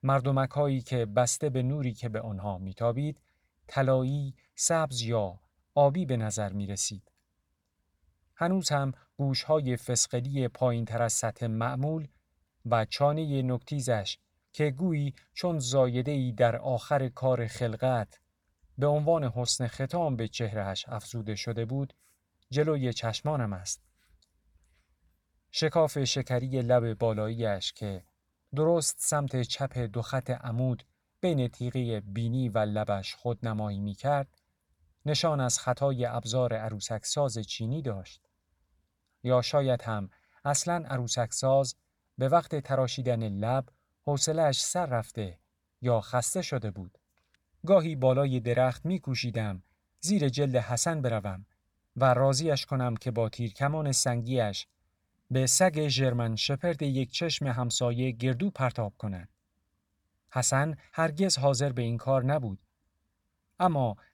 مردمک هایی که بسته به نوری که به آنها میتابید طلایی سبز یا آبی به نظر می رسید. هنوز هم گوش های فسقلی پایین از سطح معمول و چانه نکتیزش که گویی چون زایده ای در آخر کار خلقت به عنوان حسن ختام به چهرهش افزوده شده بود جلوی چشمانم است. شکاف شکری لب بالاییش که درست سمت چپ دو خط عمود بین تیغی بینی و لبش خود نمایی می کرد، نشان از خطای ابزار عروسکساز چینی داشت. یا شاید هم اصلا عروسکساز به وقت تراشیدن لب حوصلهش سر رفته یا خسته شده بود. گاهی بالای درخت می زیر جلد حسن بروم و راضیش کنم که با تیرکمان سنگیش به سگ جرمن شپرد یک چشم همسایه گردو پرتاب کند. حسن هرگز حاضر به این کار نبود. اما